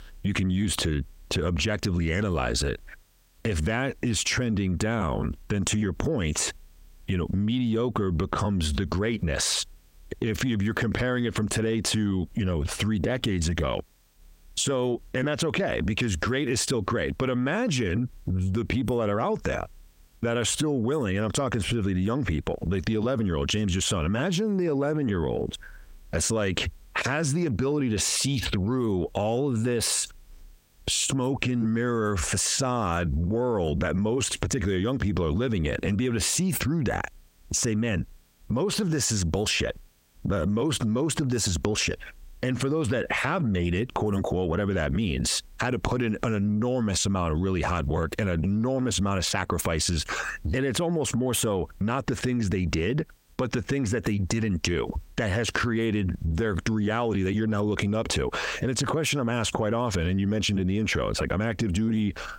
you can use to to objectively analyze it if that is trending down then to your point you know mediocre becomes the greatness if you're comparing it from today to you know three decades ago so, and that's okay because great is still great. But imagine the people that are out there that are still willing, and I'm talking specifically to young people, like the 11 year old, James, your son. Imagine the 11 year old that's like has the ability to see through all of this smoke and mirror facade world that most, particularly young people, are living in and be able to see through that and say, man, most of this is bullshit. But most, most of this is bullshit. And for those that have made it, quote unquote, whatever that means, had to put in an enormous amount of really hard work and an enormous amount of sacrifices. And it's almost more so not the things they did, but the things that they didn't do that has created their reality that you're now looking up to. And it's a question I'm asked quite often. And you mentioned in the intro, it's like, I'm active duty,